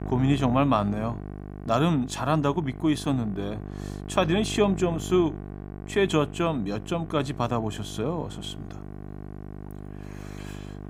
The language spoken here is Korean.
고민이 정말 많네요. 나름 잘한다고 믿고 있었는데, 차디는 시험점수 최저점 몇 점까지 받아보셨어요? 어서오습니다